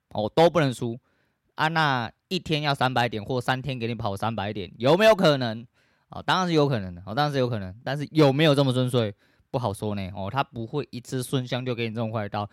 哦，都不能输啊！那一天要三百点，或三天给你跑三百点，有没有可能啊？当然是有可能的，哦，当然是有可能，但是有没有这么顺遂不好说呢哦，他不会一次顺香就给你这种快刀